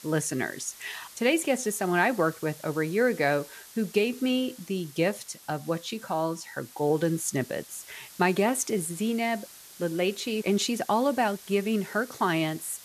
listeners. Today's guest is someone I worked with over a year ago, who gave me the gift of what she calls her golden snippets. My guest is Zineb Lilechi, and she's all about giving her clients